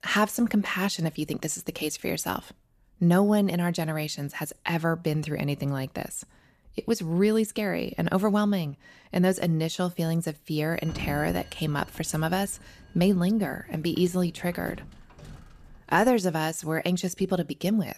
Have some compassion if you think this is the case for yourself. No one in our generations has ever been through anything like this. It was really scary and overwhelming. And those initial feelings of fear and terror that came up for some of us may linger and be easily triggered. Others of us were anxious people to begin